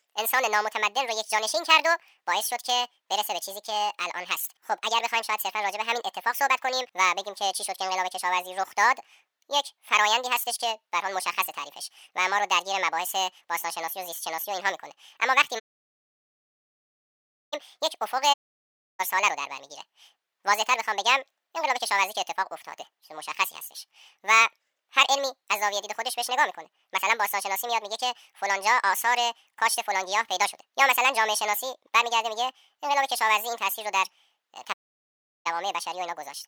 انسان نامتمدن رو یک جانشین کرد و باعث شد که برسه به چیزی که الان هست خب اگر بخوایم شاید صرفا راجع به همین اتفاق صحبت کنیم و بگیم که چی شد که انقلاب کشاورزی رخ داد یک فرایندی هستش که به مشخص تعریفش و ما رو درگیر مباحث باستانشناسی و زیستشناسی و اینها میکنه اما وقتی کنیم یک افق هزار ساله رو در بر می گیره بخوام بگم انقلاب کشاورزی که اتفاق افتاده مشخصی هستش و هر علمی از زاویه دید خودش بهش نگاه میکنه مثلا باستانشناسی میاد میگه که فلانجا آثار کاشت فلانگیاه پیدا شده یا مثلا جامعه شناسی برمیگرده میگه انقلاب کشاورزی این تاثیر رو در تفکرات جوامع بشری و اینا گذاشت